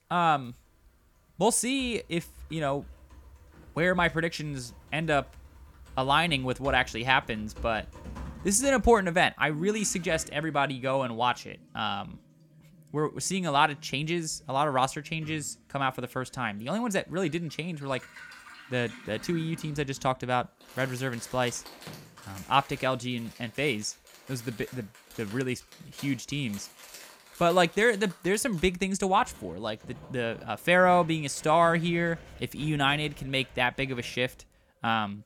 Um, we'll see if you know where my predictions end up aligning with what actually happens, but this is an important event. I really suggest everybody go and watch it. Um, we're, we're seeing a lot of changes, a lot of roster changes come out for the first time. The only ones that really didn't change were like the, the two EU teams I just talked about, red reserve and splice, um, optic LG and, and phase. Those are the, the, the, really huge teams, but like there, the, there's some big things to watch for, like the, the uh, Pharaoh being a star here. If EU United can make that big of a shift, um,